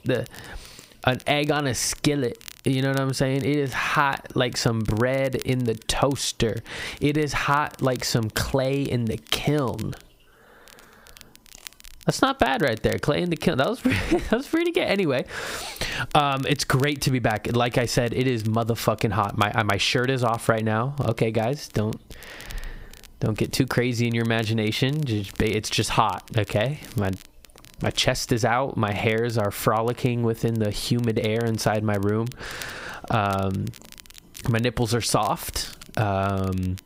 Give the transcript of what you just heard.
the an egg on a skillet." You know what I'm saying? It is hot like some bread in the toaster. It is hot like some clay in the kiln. That's not bad, right there? Clay in the kiln. That was free, that was pretty good. Anyway, um, it's great to be back. Like I said, it is motherfucking hot. My my shirt is off right now. Okay, guys, don't don't get too crazy in your imagination. Just, it's just hot. Okay, my my chest is out my hairs are frolicking within the humid air inside my room um, my nipples are soft um,